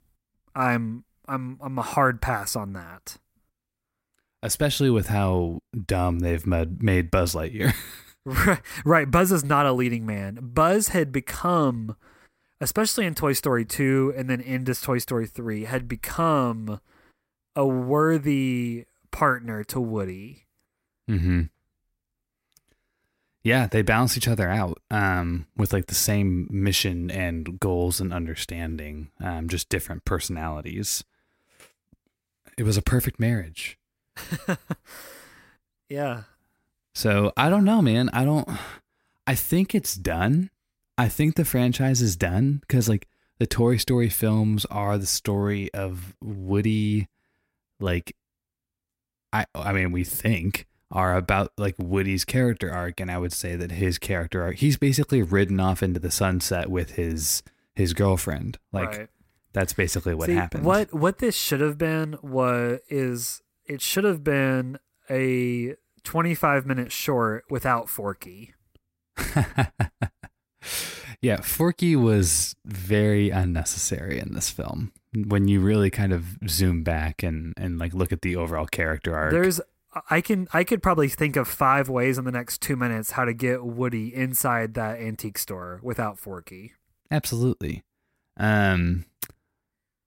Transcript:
I'm I'm I'm a hard pass on that. Especially with how dumb they've made Buzz Lightyear. right. Right, Buzz is not a leading man. Buzz had become especially in Toy Story 2 and then into Toy Story 3 had become a worthy partner to Woody. Mhm yeah they balance each other out um, with like the same mission and goals and understanding um, just different personalities it was a perfect marriage yeah so i don't know man i don't i think it's done i think the franchise is done because like the toy story films are the story of woody like i i mean we think are about like Woody's character arc, and I would say that his character arc—he's basically ridden off into the sunset with his his girlfriend. Like, right. that's basically what See, happened. What what this should have been was is it should have been a twenty five minute short without Forky. yeah, Forky was very unnecessary in this film. When you really kind of zoom back and and like look at the overall character arc, there's. I can I could probably think of five ways in the next two minutes how to get Woody inside that antique store without Forky. Absolutely. Um